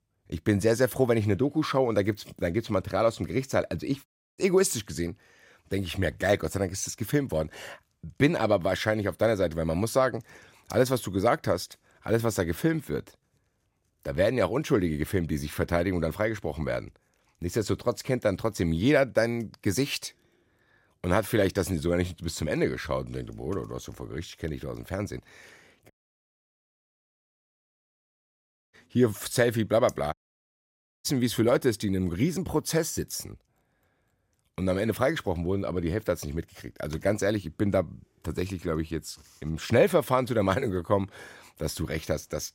Ich bin sehr, sehr froh, wenn ich eine Doku schaue und da gibt es gibt's Material aus dem Gerichtssaal. Also ich, ganz egoistisch gesehen, denke ich mir, geil, Gott sei Dank ist das gefilmt worden. Bin aber wahrscheinlich auf deiner Seite, weil man muss sagen, alles, was du gesagt hast, alles was da gefilmt wird, da werden ja auch Unschuldige gefilmt, die sich verteidigen und dann freigesprochen werden. Nichtsdestotrotz kennt dann trotzdem jeder dein Gesicht und hat vielleicht das sogar nicht bis zum Ende geschaut und denkt, du hast so vor Gericht, ich kenne dich doch aus dem Fernsehen. Ganz hier Selfie, bla, bla, bla. wissen, wie es für Leute ist, die in einem Riesenprozess sitzen und am Ende freigesprochen wurden, aber die Hälfte hat es nicht mitgekriegt. Also ganz ehrlich, ich bin da tatsächlich, glaube ich, jetzt im Schnellverfahren zu der Meinung gekommen, dass du recht hast, dass